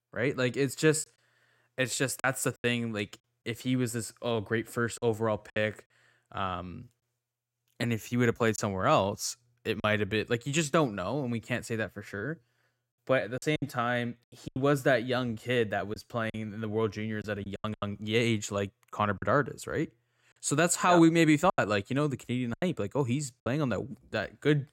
Right. Like it's just it's just that's the thing. Like if he was this oh great first overall pick. Um and if he would have played somewhere else, it might have been like you just don't know, and we can't say that for sure. But at the same time, he was that young kid that was playing in the world juniors at a young, young age, like Connor Bedard is right so that's how yeah. we maybe thought like you know the canadian hype like oh he's playing on that that good